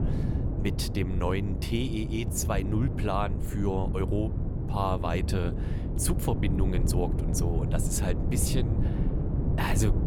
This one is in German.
mit dem neuen TEE 2.0-Plan für europaweite Zugverbindungen sorgt und so. Und das ist halt ein bisschen. Also